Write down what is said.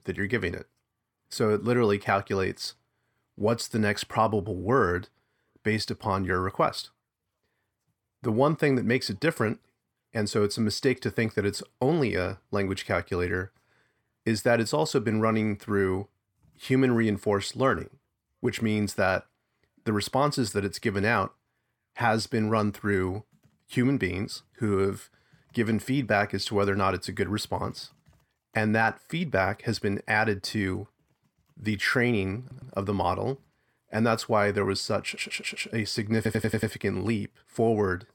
that you're giving it. So it literally calculates what's the next probable word based upon your request. The one thing that makes it different, and so it's a mistake to think that it's only a language calculator, is that it's also been running through. Human reinforced learning, which means that the responses that it's given out has been run through human beings who have given feedback as to whether or not it's a good response, and that feedback has been added to the training of the model, and that's why there was such a significant leap forward